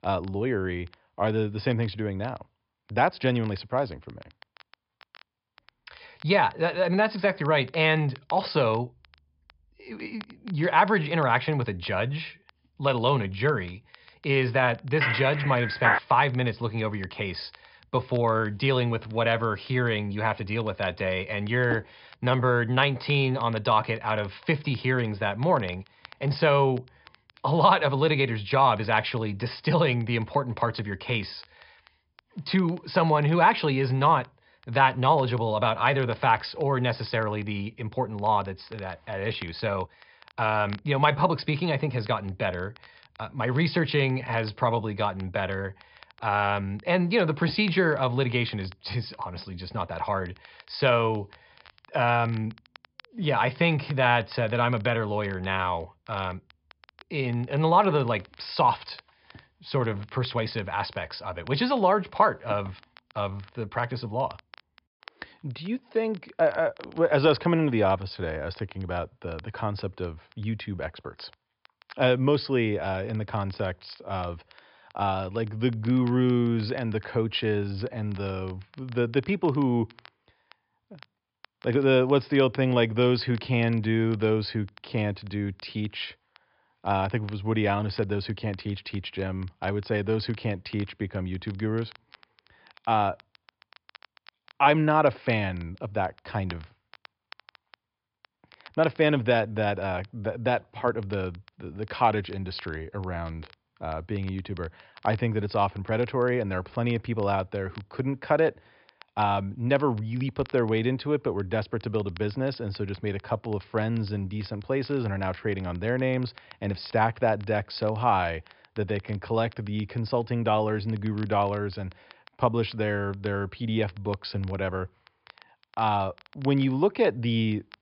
a uh, lawyery are the, the same things you're doing now that's genuinely surprising for me yeah i mean that's exactly right and also your average interaction with a judge let alone a jury is that this judge might have spent 5 minutes looking over your case before dealing with whatever hearing you have to deal with that day and you're number 19 on the docket out of 50 hearings that morning and so a lot of a litigator's job is actually distilling the important parts of your case to someone who actually is not that knowledgeable about either the facts or necessarily the important law that's at issue. so, um, you know, my public speaking i think has gotten better. Uh, my researching has probably gotten better. Um, and, you know, the procedure of litigation is just honestly just not that hard. so, um, yeah, i think that, uh, that i'm a better lawyer now um, in, in a lot of the like soft, sort of persuasive aspects of it, which is a large part of, of the practice of law. Do you think uh, as I was coming into the office today, I was thinking about the the concept of YouTube experts uh mostly uh in the context of uh like the gurus and the coaches and the the the people who like the what's the old thing like those who can do those who can't do teach uh, I think it was Woody Allen who said those who can't teach teach Jim I would say those who can't teach become YouTube gurus uh I'm not a fan of that kind of. Not a fan of that that uh, th- that part of the the, the cottage industry around uh, being a YouTuber. I think that it's often predatory, and there are plenty of people out there who couldn't cut it, um, never really put their weight into it, but were desperate to build a business, and so just made a couple of friends in decent places and are now trading on their names and have stacked that deck so high that they can collect the consulting dollars and the guru dollars and. Publish their, their PDF books and whatever. Uh, when you look at the,